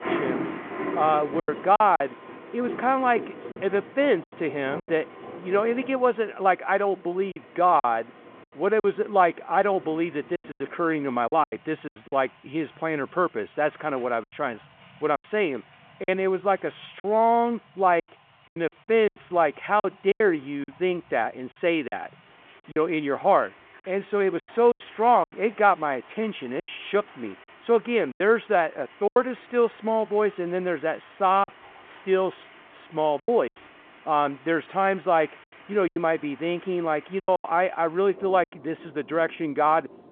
uh where God, it was kind of like an offense to Him that. You know, I think it wasn't like, I don't believe God. What it was like, I don't believe that this is occurring in my life. This is like his plan or purpose. That's kind of what I was trying, to, what I'm saying. And it was like a strong, like an offense, like how dare you think that and say that, you know, in your heart. And so it was so strong. It got my attention. It shook me. So again, there's that authoritative, still small voice. And then there's that soft, still s- small voice. Um, there's times like you know you might be thinking like you know I, I really feel like this is the direction god